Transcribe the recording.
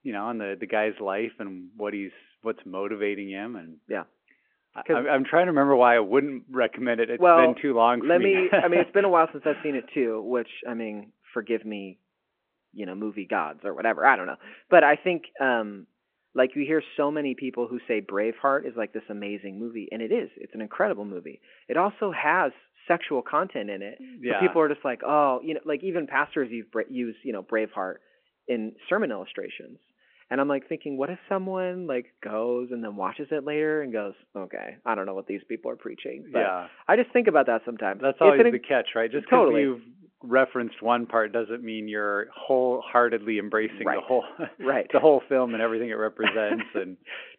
you know on the, the guy's life and what he's what's motivating him and yeah because I, I'm, I'm trying to remember why i wouldn't recommend it it's well, been too long for let me, me i mean it's been a while since i've seen it too which i mean forgive me you know, movie gods or whatever. I don't know. But I think, um, like you hear so many people who say Braveheart is like this amazing movie and it is, it's an incredible movie. It also has sexual content in it. So yeah. people are just like, oh, you know, like even pastors, you've used, you know, Braveheart in sermon illustrations. And I'm like thinking, what if someone like goes and then watches it later and goes, okay, I don't know what these people are preaching. But yeah. I just think about that sometimes. That's always it's an, the catch, right? Just because totally. you've, referenced one part doesn't mean you're wholeheartedly embracing right. the whole right the whole film and everything it represents and